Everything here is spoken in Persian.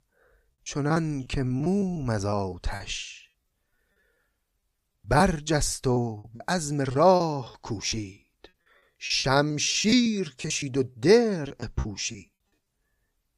چنان که موم از آتش برجست و به عزم راه کوشید شمشیر کشید و درع پوشید